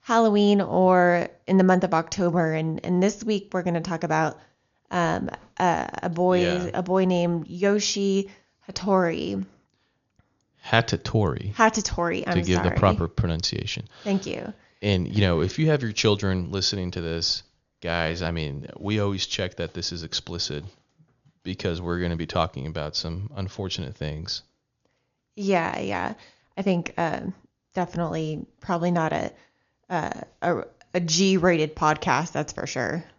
Halloween or in the month of October and, and this week we're going to talk about um, uh, a boy yeah. a boy named Yoshi Hattori. Hattori. Hattori I'm sorry. To give sorry. the proper pronunciation. Thank you. And you know if you have your children listening to this guys I mean we always check that this is explicit because we're going to be talking about some unfortunate things yeah yeah i think uh, definitely probably not a, uh, a, a g rated podcast that's for sure